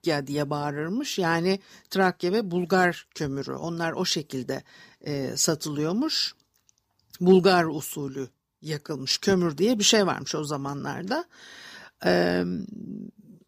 diye bağırırmış yani Trakya ve Bulgar kömürü onlar o şekilde e, satılıyormuş Bulgar usulü yakılmış kömür diye bir şey varmış o zamanlarda e,